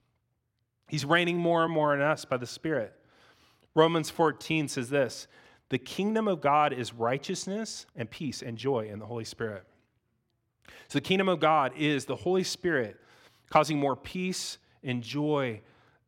He's reigning more and more in us by the Spirit. Romans 14 says this The kingdom of God is righteousness and peace and joy in the Holy Spirit. So the kingdom of God is the Holy Spirit causing more peace and joy